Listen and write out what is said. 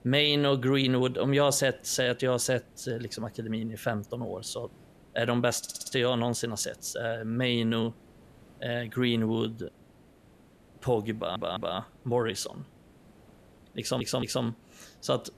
och Greenwood, om jag har sett, säger att jag har sett liksom, akademin i 15 år så är de bästa jag någonsin har sett Maino, eh, Greenwood, Pogba, Morrison.